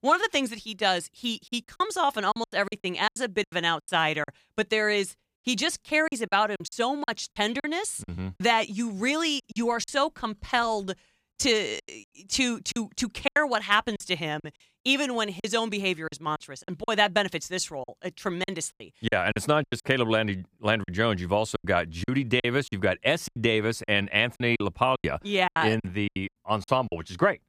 one of the things that he does, he he comes off in almost everything as a bit of an outsider, but there is he just carries about him so much tenderness mm-hmm. that you really you are so compelled to to to to care what happens to him even when his own behavior is monstrous and boy that benefits this role uh, tremendously. Yeah, and it's not just Caleb Landry, Landry Jones, you've also got Judy Davis, you've got Essie Davis and Anthony Lapaglia yeah. in the ensemble, which is great.